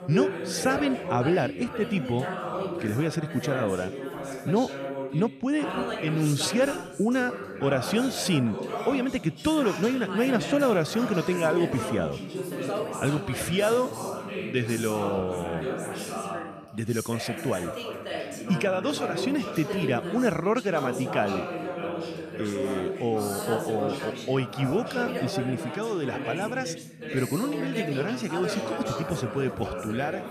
no saben hablar este tipo que les voy a hacer escuchar ahora no, no puede enunciar una oración sin obviamente que todo lo, no, hay una, no hay una sola oración que no tenga algo pifiado algo pifiado desde lo, desde lo conceptual y cada dos oraciones te tira un error gramatical eh, o, o, o, o, o equivoca el significado de las palabras, pero con un nivel de ignorancia que vos decís, ¿cómo este tipo se puede postular